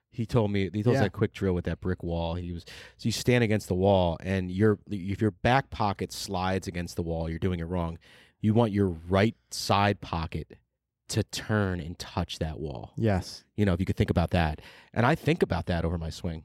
He told me he told yeah. us that quick drill with that brick wall. He was so you stand against the wall and your if your back pocket slides against the wall, you're doing it wrong. You want your right side pocket to turn and touch that wall. Yes, you know if you could think about that. And I think about that over my swing.